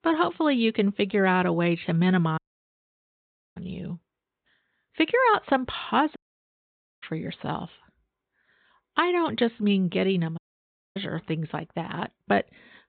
But hopefully, you can figure out a way to minimize on you. Figure out some positive for yourself. I don't just mean getting a massage or things like that, but